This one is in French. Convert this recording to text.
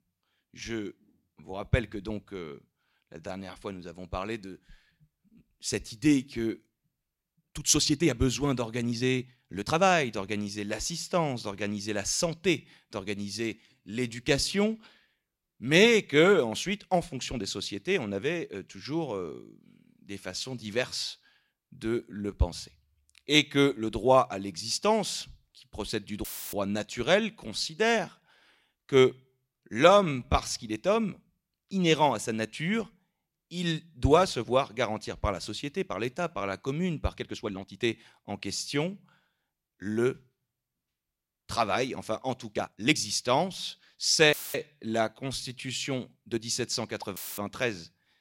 Je vous rappelle que, donc, euh, la dernière fois, nous avons parlé de cette idée que toute société a besoin d'organiser le travail, d'organiser l'assistance, d'organiser la santé, d'organiser l'éducation, mais qu'ensuite, en fonction des sociétés, on avait euh, toujours euh, des façons diverses de le penser. Et que le droit à l'existence, qui procède du droit naturel, considère que l'homme, parce qu'il est homme, inhérent à sa nature, il doit se voir garantir par la société, par l'État, par la commune, par quelle que soit l'entité en question. Le travail, enfin en tout cas l'existence, c'est la Constitution de